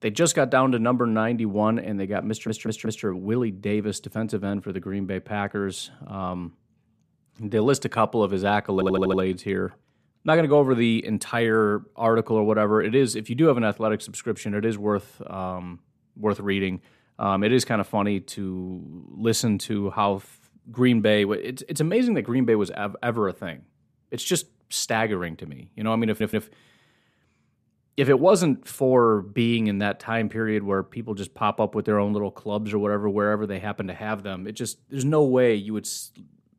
they just got down to number ninety-one, and they got Mr. Willie Davis, defensive end for the Green Bay Packers. Um, they list a couple of his accolades here. I'm not going to go over the entire article or whatever. It is, if you do have an Athletic subscription, it is worth um, worth reading. Um, it is kind of funny to listen to how f- Green Bay. It's it's amazing that Green Bay was ev- ever a thing. It's just staggering to me. You know, I mean, if. If it wasn't for being in that time period where people just pop up with their own little clubs or whatever, wherever they happen to have them, it just there's no way you would